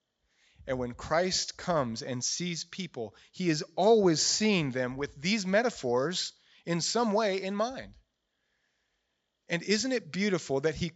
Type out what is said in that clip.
And when Christ comes and sees people, he is always seeing them with these metaphors in some way in mind. And isn't it beautiful that he